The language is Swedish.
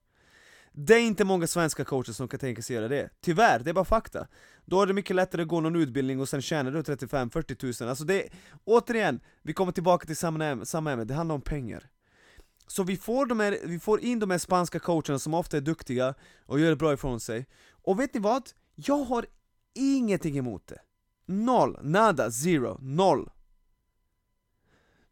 Det är inte många svenska coacher som kan tänka sig göra det, tyvärr, det är bara fakta Då är det mycket lättare att gå någon utbildning och sen tjäna du 35-40 tusen, alltså det är, Återigen, vi kommer tillbaka till samma ämne, det handlar om pengar Så vi får, de här, vi får in de här spanska coacherna som ofta är duktiga och gör det bra ifrån sig Och vet ni vad? Jag har ingenting emot det! Noll, nada, zero, noll